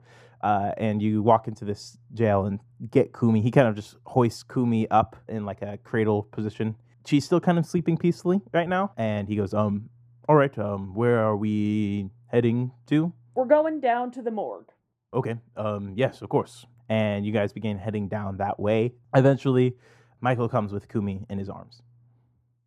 and you walk into this jail and get kumi he kind of just hoists kumi up in like a cradle position she's still kind of sleeping peacefully right now and he goes um, all right um, where are we heading to we're going down to the morgue okay um, yes of course and you guys begin heading down that way. Eventually, Michael comes with Kumi in his arms.